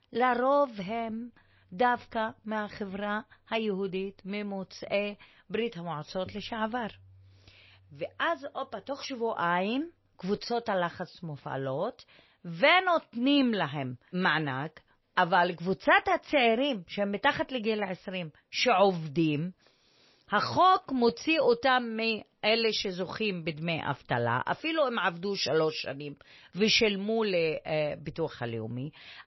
לרוב הם דווקא מהחברה היהודית, ממוצאי ברית המועצות לשעבר. ואז, הופה, תוך שבועיים קבוצות הלחץ מופעלות ונותנים להם מענק, אבל קבוצת הצעירים שהם מתחת לגיל 20 שעובדים, החוק מוציא אותם מאלה שזוכים בדמי אבטלה, אפילו אם עבדו שלוש שנים ושילמו לביטוח ل- äh, הלאומי,